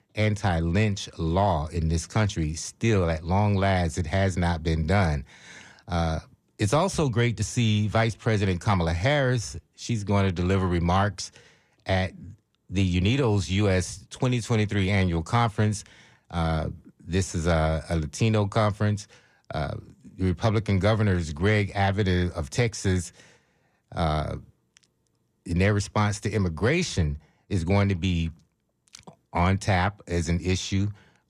Anti-Lynch law in this country still, at long last, it has not been done. Uh, it's also great to see Vice President Kamala Harris. She's going to deliver remarks at the Unidos US 2023 Annual Conference. Uh, this is a, a Latino conference. Uh, Republican Governor Greg Abbott of Texas, uh, in their response to immigration, is going to be. On tap as an issue,